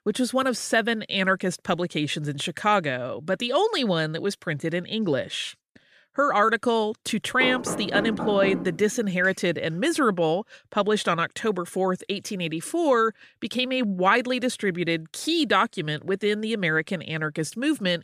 which was one of seven anarchist publications in Chicago, but the only one that was printed in English her article "to tramps, the unemployed, the disinherited and miserable," published on october fourth, 1884, became a widely distributed key document within the american anarchist movement